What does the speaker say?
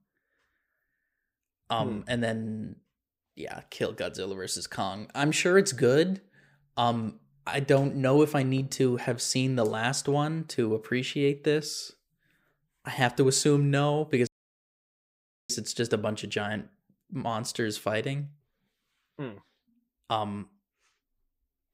Um, hmm. And then, yeah, Kill Godzilla versus Kong. I'm sure it's good. Um, I don't know if I need to have seen the last one to appreciate this. I have to assume no, because it's just a bunch of giant monsters fighting. Hmm. Um,